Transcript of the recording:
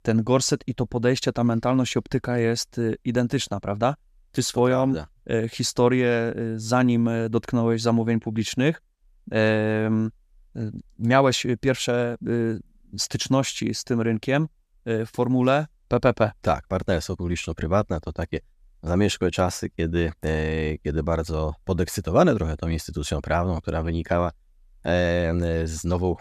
Ten gorset i to podejście, ta mentalność i optyka jest identyczna, prawda? Ty swoją historię, zanim dotknąłeś zamówień publicznych, miałeś pierwsze styczności z tym rynkiem w formule PPP. Tak, partnerstwo publiczno-prywatne to takie zamieszkłe czasy, kiedy, kiedy bardzo podekscytowane trochę tą instytucją prawną, która wynikała, z nowo